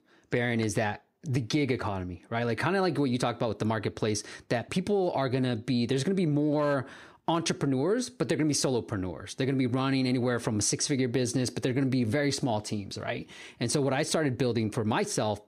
Baron, is that the gig economy, right? Like kind of like what you talked about with the marketplace, that people are gonna be there's gonna be more entrepreneurs, but they're gonna be solopreneurs. They're gonna be running anywhere from a six figure business, but they're gonna be very small teams, right? And so what I started building for myself.